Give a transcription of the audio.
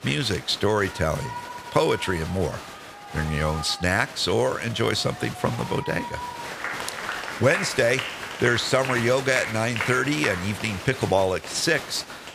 music, storytelling, poetry, and more. Bring your own snacks or enjoy something from the bodega. Wednesday, there's summer yoga at 9.30 and evening pickleball at 6.